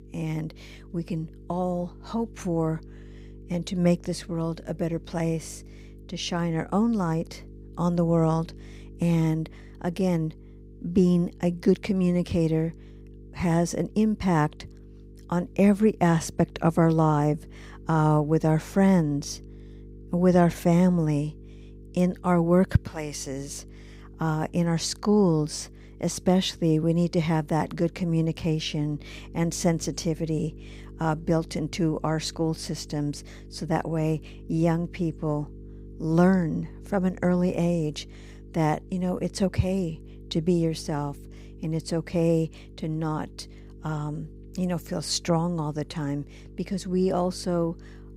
And we can all hope for and to make this world a better place to shine our own light on the world. And again, being a good communicator has an impact on every aspect of our life uh, with our friends, with our family, in our workplaces, uh, in our schools. Especially, we need to have that good communication and sensitivity uh, built into our school systems so that way young people learn from an early age that you know it's okay to be yourself and it's okay to not, um, you know, feel strong all the time because we also